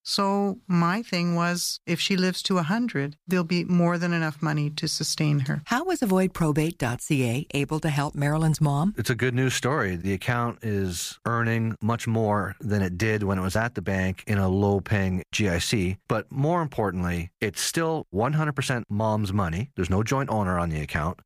So, my thing was if she lives to a 100, there'll be more than enough money to sustain her. How was avoidprobate.ca able to help Marilyn's mom? It's a good news story. The account is earning much more than it did when it was at the bank in a low-paying GIC, but more importantly, it's still 100% mom- Mom's money, there's no joint owner on the account,